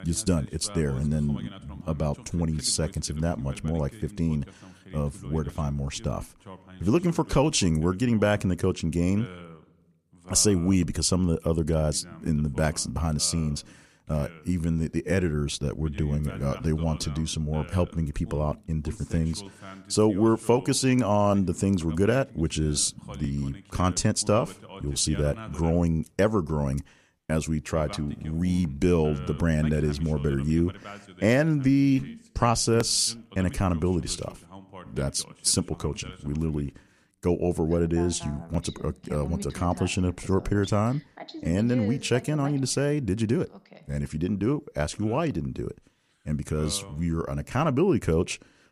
it's done. It's there. And then about 20 seconds, if not much, more like 15 of where to find more stuff. If you're looking for coaching, we're getting back in the coaching game. I say we because some of the other guys in the back behind the scenes uh, even the, the editors that we're doing uh, they want to do some more helping people out in different things so we're focusing on the things we're good at which is the content stuff you'll see that growing ever growing as we try to rebuild the brand that is more better you and the process and accountability stuff that's simple coaching we literally go over what it is you want to uh, want to accomplish in a short period of time and then we check in on you to say did you do it and if you didn't do it, ask you why you didn't do it. And because we're an accountability coach,